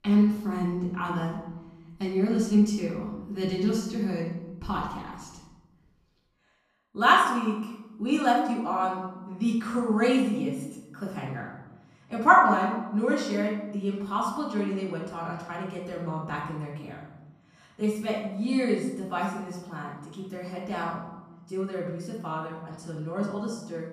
and friend Adar, and you're listening to the Digital Sisterhood podcast. Last week, we left you on the craziest cliffhanger. In part one, Nora shared the impossible journey they went on on trying to get their mom back in their care. They spent years devising this plan to keep their head down. Deal with their abusive father until Nora's older sister